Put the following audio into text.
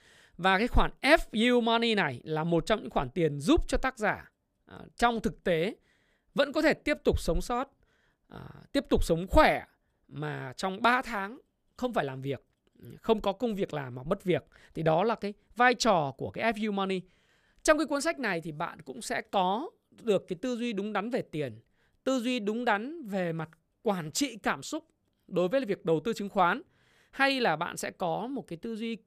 Và cái khoản FU money này Là một trong những khoản tiền giúp cho tác giả uh, Trong thực tế Vẫn có thể tiếp tục sống sót uh, Tiếp tục sống khỏe Mà trong 3 tháng không phải làm việc Không có công việc làm Mà mất việc Thì đó là cái vai trò của cái FU money Trong cái cuốn sách này thì bạn cũng sẽ có Được cái tư duy đúng đắn về tiền Tư duy đúng đắn về mặt Quản trị cảm xúc Đối với việc đầu tư chứng khoán Hay là bạn sẽ có một cái tư duy